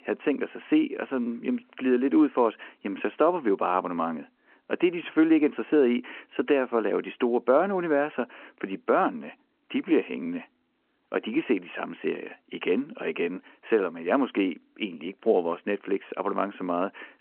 har tænkt os at se, og så jamen, glider lidt ud for os, jamen, så stopper vi jo bare abonnementet. Og det er de selvfølgelig ikke interesseret i, så derfor laver de store børneuniverser, fordi børnene, de bliver hængende, og de kan se de samme serier igen og igen. Selvom jeg måske egentlig ikke bruger vores Netflix-abonnement så meget,